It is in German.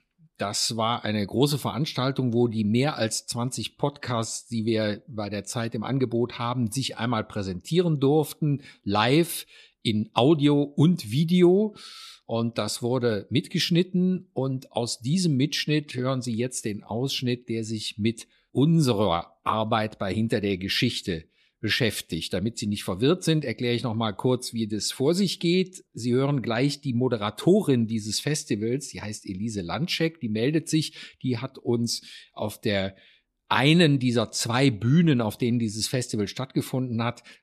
Das war eine große Veranstaltung, wo die mehr als 20 Podcasts, die wir bei der Zeit im Angebot haben, sich einmal präsentieren durften, live in Audio und Video. Und das wurde mitgeschnitten. Und aus diesem Mitschnitt hören Sie jetzt den Ausschnitt, der sich mit unserer Arbeit bei Hinter der Geschichte beschäftigt damit sie nicht verwirrt sind erkläre ich noch mal kurz wie das vor sich geht sie hören gleich die Moderatorin dieses Festivals die heißt Elise Landeck die meldet sich die hat uns auf der einen dieser zwei Bühnen, auf denen dieses Festival stattgefunden hat,